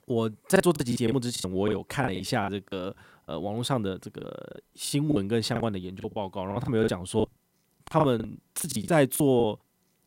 我在做这集节目之前，我有看了一下这个呃网络上的这个新闻跟相关的研究报告，然后他们有讲说，他们自己在做